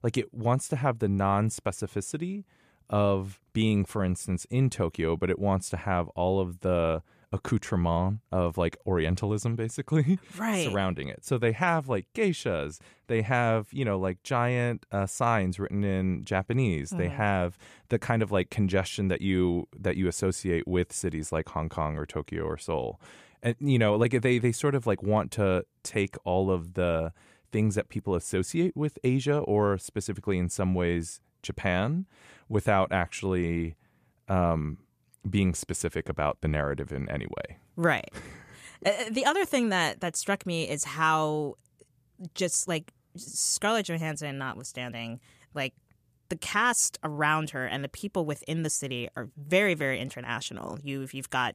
like, it wants to have the non specificity of being, for instance, in Tokyo, but it wants to have all of the, accoutrement of like orientalism basically right. surrounding it so they have like geishas they have you know like giant uh, signs written in japanese mm-hmm. they have the kind of like congestion that you that you associate with cities like hong kong or tokyo or seoul and you know like they they sort of like want to take all of the things that people associate with asia or specifically in some ways japan without actually um, being specific about the narrative in any way. Right. uh, the other thing that, that struck me is how just like Scarlett Johansson notwithstanding, like the cast around her and the people within the city are very very international. You you've got,